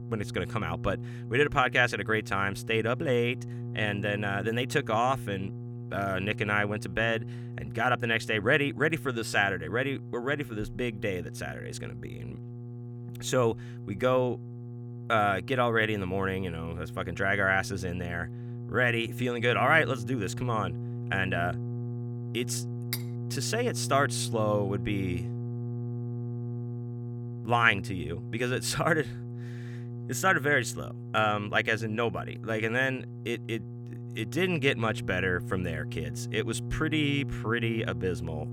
when it's going to come out but we did a podcast had a great time stayed up late and then uh then they took off and uh nick and i went to bed and got up the next day ready ready for the saturday ready we're ready for this big day that saturday is going to be and so we go uh get all ready in the morning you know let's fucking drag our asses in there ready feeling good all right let's do this come on and uh it's to say it starts slow would be lying to you because it started it started very slow. Um like as in nobody. Like and then it it it didn't get much better from there, kids. It was pretty, pretty abysmal.